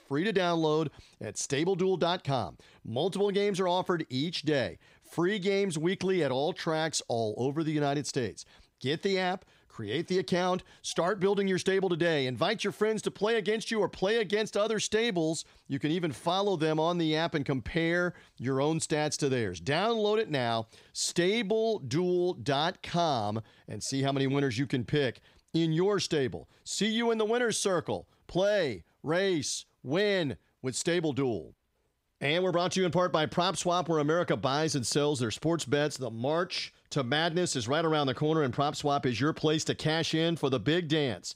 free to download at StableDuel.com. Multiple games are offered each day. Free games weekly at all tracks all over the United States. Get the app. Create the account. Start building your stable today. Invite your friends to play against you or play against other stables. You can even follow them on the app and compare your own stats to theirs. Download it now, stableduel.com, and see how many winners you can pick in your stable. See you in the winner's circle. Play, race, win with Stable Duel. And we're brought to you in part by PropSwap, where America buys and sells their sports bets. The march to madness is right around the corner, and PropSwap is your place to cash in for the big dance.